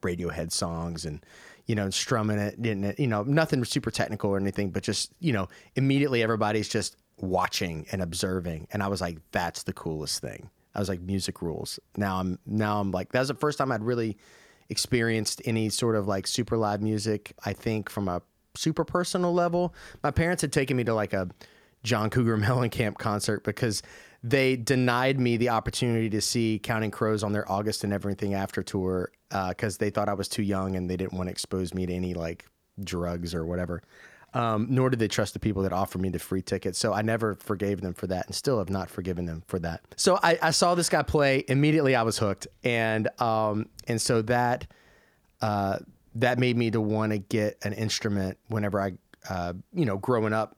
radiohead songs and you know strumming it it, you know nothing super technical or anything but just you know immediately everybody's just watching and observing and i was like that's the coolest thing i was like music rules now i'm now i'm like that was the first time i'd really experienced any sort of like super live music i think from a super personal level my parents had taken me to like a john cougar mellencamp concert because they denied me the opportunity to see counting crows on their august and everything after tour because uh, they thought i was too young and they didn't want to expose me to any like drugs or whatever um, nor did they trust the people that offered me the free tickets so i never forgave them for that and still have not forgiven them for that so i, I saw this guy play immediately i was hooked and um, and so that, uh, that made me to want to get an instrument whenever i uh, you know growing up